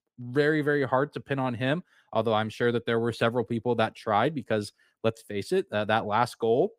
very, very hard to pin on him. Although I'm sure that there were several people that tried, because let's face it, uh, that last